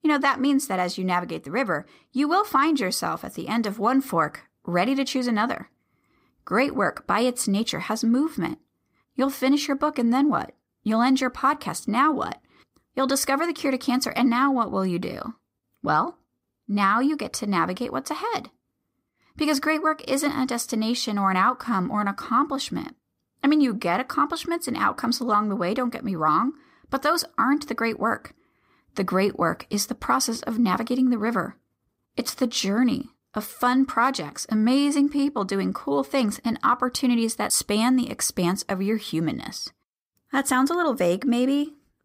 you know that means that as you navigate the river you will find yourself at the end of one fork ready to choose another great work by its nature has movement you'll finish your book and then what you'll end your podcast now what you'll discover the cure to cancer and now what will you do well now you get to navigate what's ahead because great work isn't a destination or an outcome or an accomplishment. I mean, you get accomplishments and outcomes along the way, don't get me wrong, but those aren't the great work. The great work is the process of navigating the river, it's the journey of fun projects, amazing people doing cool things, and opportunities that span the expanse of your humanness. That sounds a little vague, maybe,